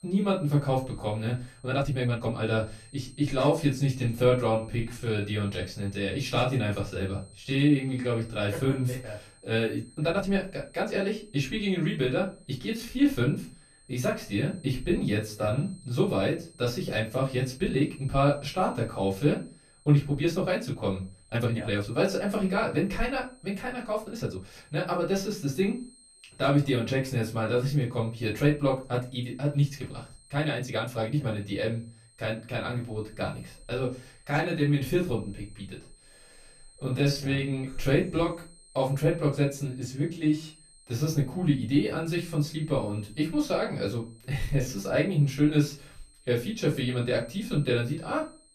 niemanden verkauft bekommen, ne? Und dann dachte ich mir irgendwann, komm, Alter, ich, ich laufe jetzt nicht dem Third-Round-Pick für Dion Jackson hinterher. Ich starte ihn einfach selber. Ich stehe irgendwie, glaube ich, 3-5. yeah. äh, und yeah. dann dachte ich mir, g- ganz ehrlich, ich spiele gegen den Rebuilder, ich gehe jetzt 4 Ich sag's dir, ich bin jetzt dann yeah. so weit, dass ich einfach jetzt billig ein paar Starter kaufe und ich probiere es noch reinzukommen. Einfach in ja. die Playoffs. So, Weil es einfach egal. Wenn keiner, wenn keiner kauft, dann ist halt so. Ne? Aber das ist das Ding. Da habe ich dir und Jackson jetzt mal, dass ich mir komme, hier, Trade Block hat, evi- hat nichts gebracht. Keine einzige Anfrage, nicht ja. mal eine DM, kein, kein Angebot, gar nichts. Also keiner, der mir einen Viertrunden-Pick bietet. Und deswegen, ja. Trade Block auf den Block setzen, ist wirklich, das ist eine coole Idee an sich von Sleeper. Und ich muss sagen, also, es ist eigentlich ein schönes äh, Feature für jemanden, der aktiv ist und der dann sieht, ah,